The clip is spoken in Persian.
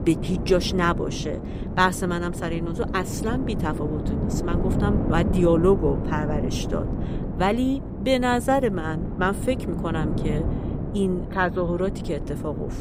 به هیچ نباشه بحث منم سر این موضوع اصلا بی تفاوتو نیست من گفتم باید دیالوگ و دیالوگو پرورش داد ولی به نظر من من فکر میکنم که این تظاهراتی که اتفاق